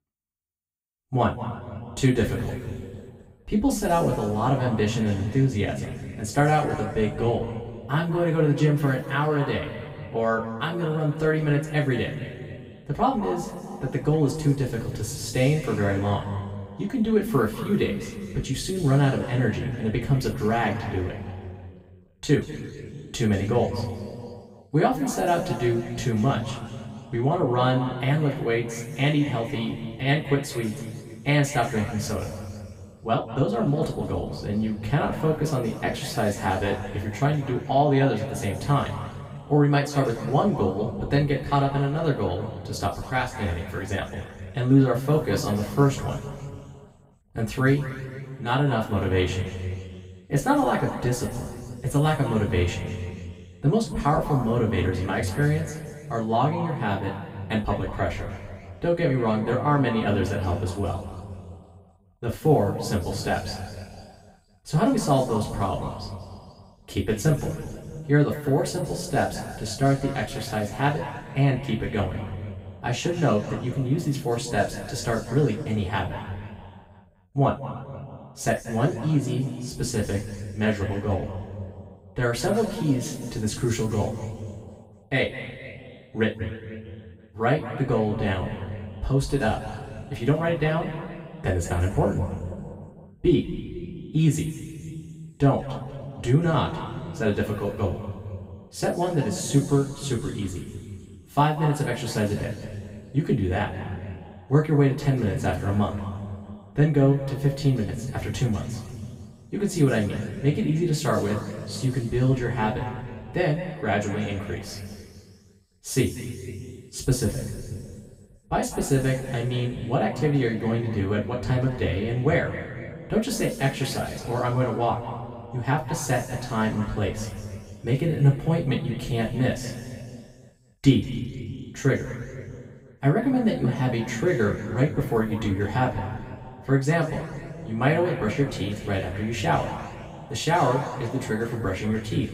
1. Too difficult. People set out with a lot of ambition and enthusiasm and start out with a big goal. I'm going to go to the gym for an hour a day, or I'm going to run 30 minutes every day. The problem is that the goal is too difficult to sustain for very long. You can do it for a few days, but you soon run out of energy and it becomes a drag to do it. Two, too many goals. We often set out to do too much. We want to run and lift weights and eat healthy and quit sweets and stop drinking soda. Well, those are multiple goals, and you cannot focus on the exercise habit if you're trying to do all the others at the same time. Or we might start with one goal, but then get caught up in another goal to stop procrastinating, for example, and lose our focus on the first one. And three, not enough motivation. It's not a lack of discipline, it's a lack of motivation. The most powerful motivators, in my experience, are logging your habit and public pressure. Don't get me wrong, there are many others that help as well. The four simple steps. So, how do we solve those problems? Keep it simple. Here are the four simple steps to start the exercise habit and keep it going. I should note that you can use these four steps to start really any habit. One, set one easy, specific, measurable goal. There are several keys to this crucial goal. A, written. Write the goal down, post it up. If you don't write it down, then it's not important. B. Easy. Don't. Do not set a difficult goal. Set one that is super, super easy. Five minutes of exercise a day. You can do that. Work your way to 10 minutes after a month. Then go to 15 minutes after two months. You can see what I mean. Make it easy to start with so you can build your habit. Then gradually increase. C. Specific. By specific, I mean what activity are you going to do at what time of day and where. Don't just say exercise or I'm going to walk. You have to set a time and place. Make it an appointment you can't miss. D. Trigger. I recommend that you have a trigger right before you do your habit. For example, you might always brush your teeth right after you shower. The shower is the trigger for brushing your teeth,